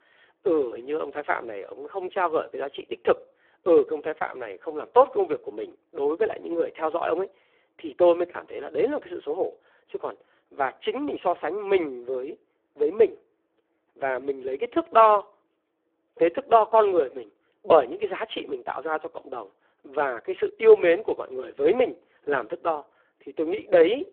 ừ như ông Thái Phạm này ông không trao gửi cái giá trị đích thực, ừ cái ông Thái Phạm này không làm tốt công việc của mình đối với lại những người theo dõi ông ấy, thì tôi mới cảm thấy là đấy là cái sự xấu hổ. Chứ còn và chính mình so sánh mình với với mình và mình lấy cái thước đo thế thức đo con người mình bởi những cái giá trị mình tạo ra cho cộng đồng và cái sự yêu mến của mọi người với mình làm thức đo thì tôi nghĩ đấy